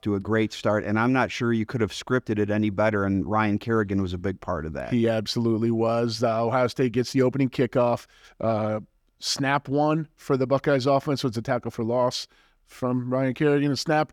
to a great start, and I'm not sure you could have scripted it any better. And Ryan Kerrigan was a big part of that. He absolutely was. Uh, Ohio State gets the opening kickoff, uh, snap one for the Buckeyes offense was so a tackle for loss from Ryan Kerrigan, and snap